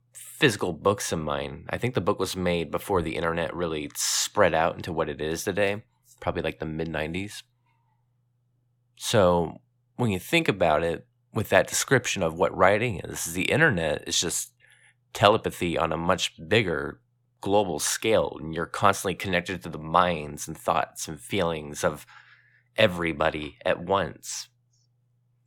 physical books in mind. I think the book was made before the internet really spread out into what it is today, probably like the mid 90s. So, when you think about it, with that description of what writing is, the internet is just telepathy on a much bigger global scale, and you're constantly connected to the minds and thoughts and feelings of everybody at once.